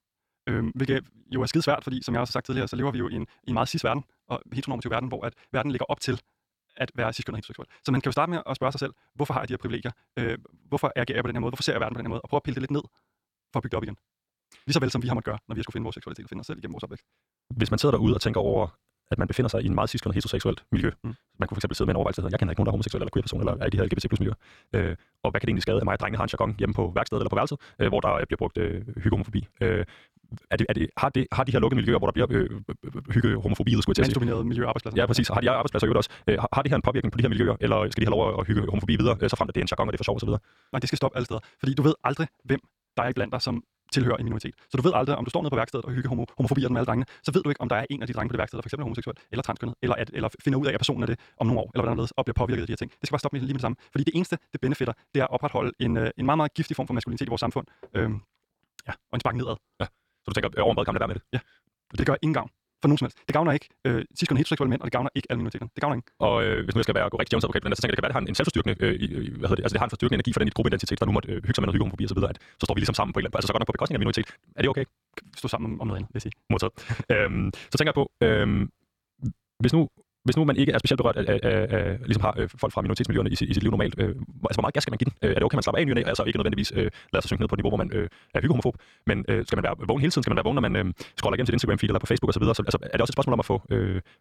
hvilke jo er skide svært, fordi, som jeg også har sagt tidligere, så lever vi jo i en, i en meget cis-verden, og heteronormativ verden, hvor at verden ligger op til at være cis og heteroseksuelt. Så man kan jo starte med at spørge sig selv, hvorfor har jeg de her privilegier? Øh, hvorfor agerer jeg på den her måde? Hvorfor ser jeg verden på den her måde? Og prøve at pille det lidt ned, for at bygge det op igen. Ligeså vel som vi har måtte gøre, når vi har skulle finde vores seksualitet, og finde os selv igennem vores opvækst. Hvis man sidder derude og tænker over, at man befinder sig i en meget ciskøn heteroseksuelt miljø. Mm. Man kunne for eksempel sidde med en overvejelse, der hedder, jeg kender ikke nogen, der er homoseksuel eller queer person, eller er i de her LGBT plus miljøer. Øh, og hvad kan det egentlig skade, at mig og drengene har en jargon hjemme på værkstedet eller på værelset, øh, hvor der bliver brugt øh, hyggehomofobi, er det, er det, har, det, har de her lukkede miljøer, hvor der bliver det øh, b- b- b- skulle jeg til at sige. miljø og arbejdspladser. Ja, præcis. Ja. Og har de arbejdspladser i øvrigt også. Æh, har har det her en påvirkning på de her miljøer, eller skal de have lov at, at hygge homofobi videre, øh, så frem at det er en jargon, og det er for sjov, osv.? Nej, det skal stoppe alle steder. Fordi du ved aldrig, hvem der er i blandt dig, som tilhører en minoritet. Så du ved aldrig, om du står nede på værkstedet og hygger homo, homofobier den med alle drengene, så ved du ikke, om der er en af de drenge på det værksted, der for eksempel er homoseksuel eller transkønnet, eller, at, eller finder ud af, at personen er det om nogle år, eller hvordan og hvad, og bliver påvirket af de her ting. Det skal bare stoppe lige med det samme. Fordi det eneste, det benefitter, det er at opretholde en, en meget, meget giftig form for maskulinitet i vores samfund. Øhm, ja, og en spark nedad. Så du tænker, øh, over en bred kamp, lad være med det? Ja. Det, det... gør ingen gavn. For nogen som helst. Det gavner ikke øh, cisco- heteroseksuelle mænd, og det gavner ikke alle minoriteterne. Det gavner ingen. Og øh, hvis nu jeg skal være gå rigtig djævnens advokat på den der, så tænker jeg, at det kan være, at det har en, en selvforstyrkende... Øh, i, øh, hvad hedder det? Altså, det har en forstyrkende energi for den i et gruppeidentitet, der nu måtte øh, hygge sig med noget hyggehomofobi osv., at så står vi ligesom sammen på en eller anden... altså, så godt nok på bekostning af en minoritet. Er det okay? Stå sammen om, om noget andet, vil jeg sige. øhm, så tænker jeg på, øhm, hvis, nu, hvis nu man ikke er specielt berørt af, af, af, af ligesom har øh, folk fra minoritetsmiljøerne i sit, i sit liv normalt, øh, hvor, altså, hvor meget gas skal man give den? Øh, er det okay, at man slapper af i DNA, og altså ikke nødvendigvis øh, lader sig synke ned på et niveau, hvor man øh, er hyggehomofob? Men øh, skal man være vågen hele tiden? Skal man være vågen, når man skroller øh, scroller igennem sit Instagram-feed eller på Facebook osv.? Så videre. så, altså, er det også et spørgsmål om at få